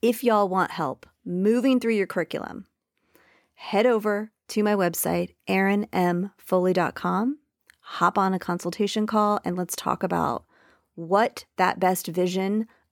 If y'all want help moving through your curriculum, head over to my website, aaronmfoley.com, hop on a consultation call, and let's talk about what that best vision